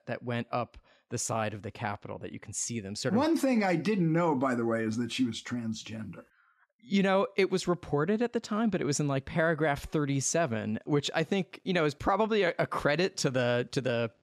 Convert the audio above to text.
that went up the side of the Capitol that you can see them. Sort of one thing I didn't know, by the way, is that she was transgender. You know, it was reported at the time, but it was in like paragraph thirty-seven, which I think you know is probably a credit to the to the